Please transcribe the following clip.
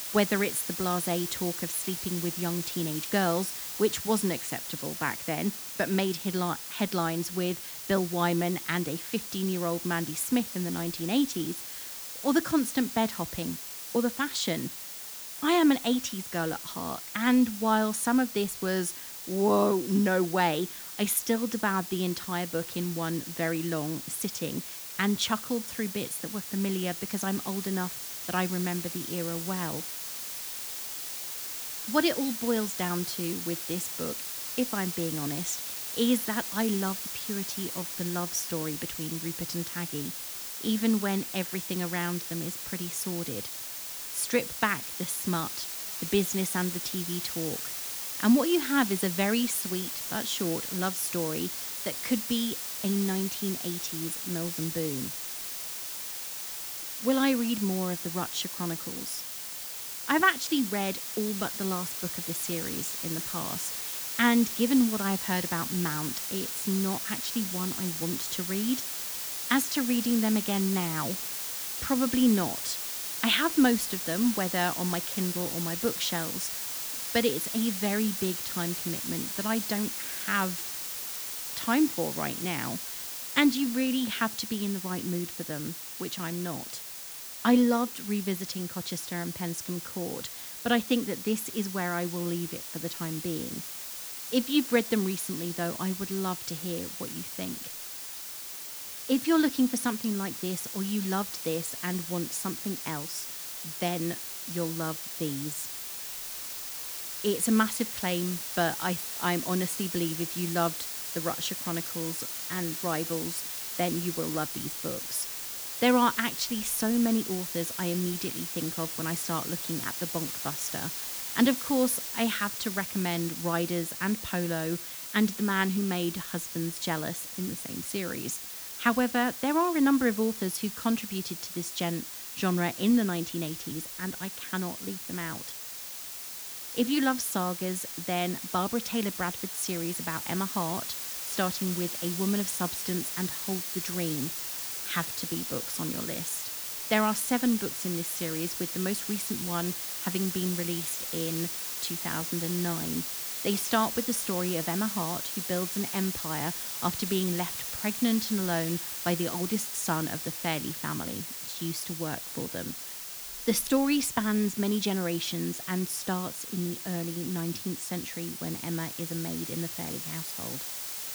whether it's the blase talk of sleeping with young teenage girls, which wasn't acceptable back then, but made headlines with Bill Wyman and a 15 year old Mandy Smith in the 1980s, or the constant bed hopping, or the fashion. I am an 80s girl at heart, and while some of this was Whoa, no way. I still devoured the entire book in one very long sitting and chuckled through bits that were familiar because I'm old enough that I remember the era well. What it all boils down to with this book, if I'm being honest, is that I love the purity of the love story between Rupert and Taggy, even when everything around them is pretty sordid. Strip back the smut, the business, and the TV talk. And what you have is a very sweet but short love story that could be a 1980s Mills and Boone. Will I read more of the Rutcher Chronicles? I've actually read all but the last book of the series in the past, and given what I've heard about Mount, it's not actually one I want to read. As to reading them again now, probably not. I have most of them, whether on my Kindle or my bookshelves. But it's a very big time commitment that I don't have time for right now. And you really have to be in the right mood for them, which I'm not. I loved revisiting Cochester and Penscombe Court, but I think that this is where I will leave it for the time being. If you've read them recently, though, I would love to hear what you think. If you're looking for something like this, or you loved this and want something else, then you'll love these. It's a massive claim, but I, th- I honestly believe if you loved the Russia Chronicles and Rivals, then you will love these books. There are actually so many authors I immediately think of when I start looking at the Bonk Buster. And of course, I have to recommend Riders and Polo and The Man Who Made Husbands Jealous in the same series. However, there are a number of authors who contributed to this gen- genre in the 1980s, and I cannot leave them out. If you love sagas, then Barbara Taylor Bradford's series about Emma Hart, starting with A Woman of Substance and Hold the Dream, have to be books on your list. There are seven books in this series, with the most recent one having been released in 2009. They start with the story of Emma Hart, who builds an empire after being left pregnant and alone by the oldest son of the Fairley family. She used to work for them the story spans many generations and starts in the early nineteenth century when emma is a maid in the fairleigh household.